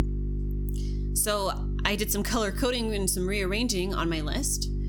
So I did some color coding and some rearranging on my list,